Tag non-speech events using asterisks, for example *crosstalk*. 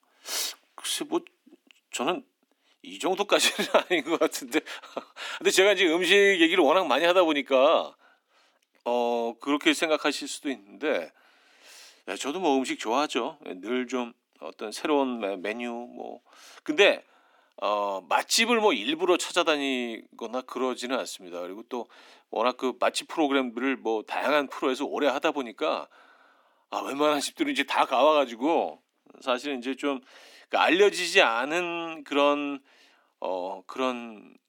글쎄, 뭐, 저는 이 정도까지는 아닌 것 같은데. *laughs* 근데 제가 이제 음식 얘기를 워낙 많이 하다 보니까, 어, 그렇게 생각하실 수도 있는데, 야, 저도 뭐 음식 좋아하죠. 늘좀 어떤 새로운 메, 메뉴, 뭐. 근데, 어, 맛집을 뭐 일부러 찾아다니거나 그러지는 않습니다. 그리고 또 워낙 그 맛집 프로그램들을 뭐 다양한 프로에서 오래 하다 보니까, 아, 웬만한 집들은 이제 다 가와가지고, 사실은 이제 좀, 알려지지 않은 그런, 어, 그런